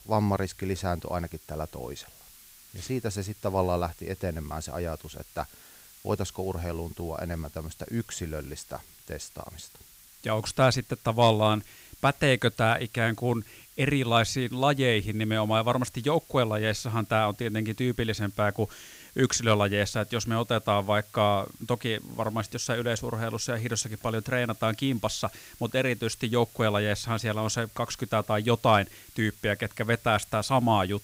vammariski lisääntyi ainakin tällä toisella. Ja siitä se sitten tavallaan lähti etenemään se ajatus, että voitaisiko urheiluun tuoda enemmän tämmöistä yksilöllistä testaamista. Ja onko tämä sitten tavallaan, päteekö tämä ikään kuin erilaisiin lajeihin nimenomaan? Ja varmasti joukkuelajeissahan tämä on tietenkin tyypillisempää kuin yksilölajeissa. Että jos me otetaan vaikka, toki varmasti jossain yleisurheilussa ja hidossakin paljon treenataan kimpassa, mutta erityisesti joukkuelajeissahan siellä on se 20 tai jotain tyyppiä, ketkä vetää sitä samaa